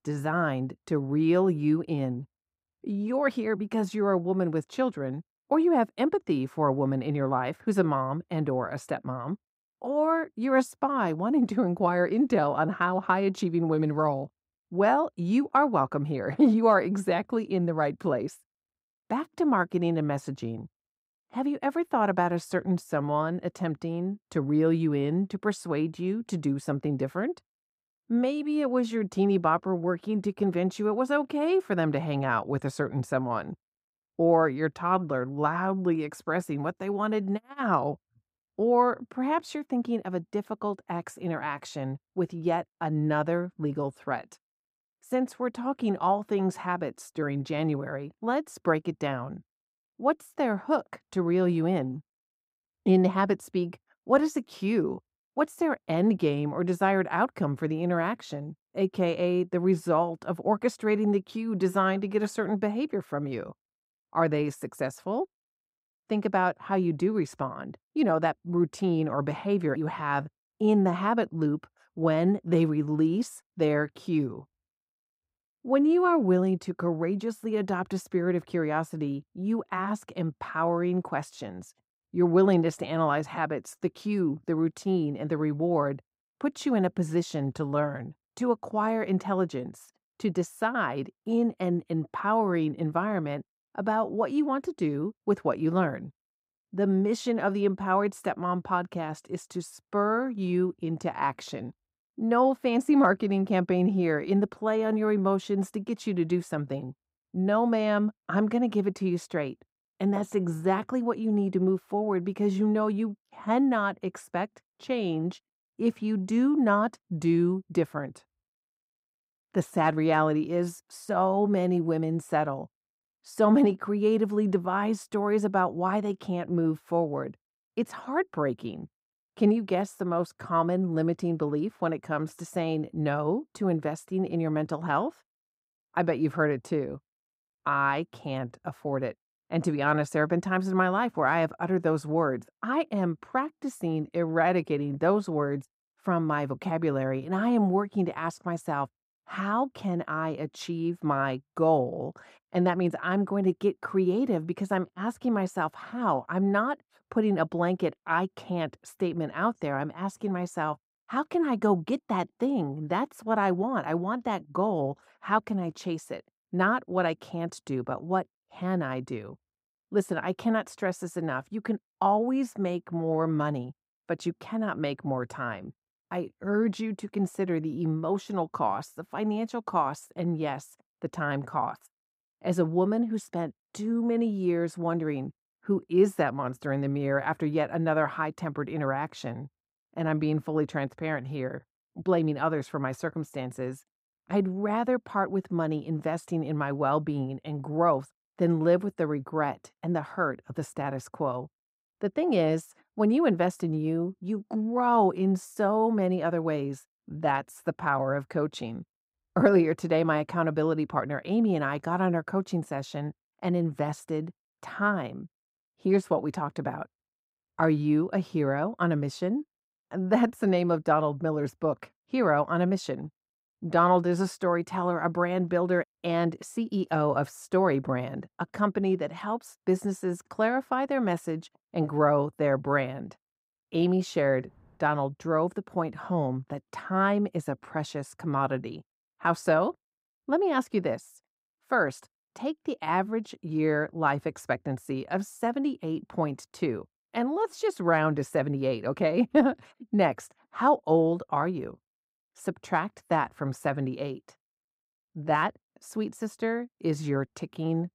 designed to reel you in you're here because you're a woman with children or you have empathy for a woman in your life who's a mom and or a stepmom or you're a spy wanting to inquire intel on how high-achieving women roll well, you are welcome here. You are exactly in the right place. Back to marketing and messaging. Have you ever thought about a certain someone attempting to reel you in to persuade you to do something different? Maybe it was your teeny bopper working to convince you it was okay for them to hang out with a certain someone, or your toddler loudly expressing what they wanted now, or perhaps you're thinking of a difficult ex interaction with yet another legal threat. Since we're talking all things habits during January, let's break it down. What's their hook to reel you in? In Habit Speak, what is a cue? What's their end game or desired outcome for the interaction, aka the result of orchestrating the cue designed to get a certain behavior from you? Are they successful? Think about how you do respond, you know, that routine or behavior you have in the habit loop when they release their cue. When you are willing to courageously adopt a spirit of curiosity, you ask empowering questions. Your willingness to analyze habits, the cue, the routine, and the reward puts you in a position to learn, to acquire intelligence, to decide in an empowering environment about what you want to do with what you learn. The mission of the Empowered Stepmom podcast is to spur you into action no fancy marketing campaign here in the play on your emotions to get you to do something no ma'am i'm going to give it to you straight and that's exactly what you need to move forward because you know you cannot expect change if you do not do different. the sad reality is so many women settle so many creatively devised stories about why they can't move forward it's heartbreaking. Can you guess the most common limiting belief when it comes to saying no to investing in your mental health? I bet you've heard it too. I can't afford it. And to be honest, there have been times in my life where I have uttered those words. I am practicing eradicating those words from my vocabulary and I am working to ask myself, how can I achieve my goal? And that means I'm going to get creative because I'm asking myself how. I'm not putting a blanket I can't statement out there. I'm asking myself, "How can I go get that thing that's what I want? I want that goal. How can I chase it?" Not what I can't do, but what can I do? Listen, I cannot stress this enough. You can always make more money, but you cannot make more time. I urge you to consider the emotional costs, the financial costs, and yes, the time costs. As a woman who spent too many years wondering who is that monster in the mirror after yet another high tempered interaction, and I'm being fully transparent here, blaming others for my circumstances, I'd rather part with money investing in my well being and growth than live with the regret and the hurt of the status quo. The thing is, when you invest in you, you grow in so many other ways. That's the power of coaching. Earlier today, my accountability partner, Amy, and I got on our coaching session and invested time. Here's what we talked about Are you a hero on a mission? That's the name of Donald Miller's book, Hero on a Mission. Donald is a storyteller, a brand builder and CEO of Storybrand, a company that helps businesses clarify their message and grow their brand. Amy shared, "Donald drove the point home that time is a precious commodity. How so? Let me ask you this. First, take the average year life expectancy of 78.2 and let's just round to 78, okay? Next, how old are you?" Subtract that from 78. That, sweet sister, is your ticking